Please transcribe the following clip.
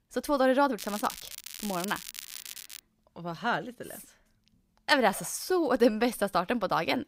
Så två dagar i rad gjorde du samma sak på morgonen. och Vad härligt eller det är alltså så, den bästa starten på dagen.